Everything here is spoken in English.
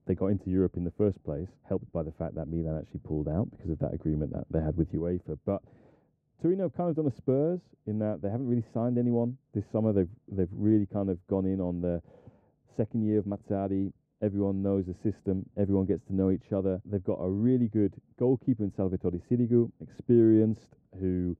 they got into Europe in the first place, helped by the fact that Milan actually pulled out because of that agreement that they had with UEFA. But Torino have kind of done a Spurs in that they haven't really signed anyone this summer. They've, they've really kind of gone in on the second year of Mazzari. Everyone knows the system. Everyone gets to know each other. They've got a really good goalkeeper in Salvatore Sirigu, experienced, who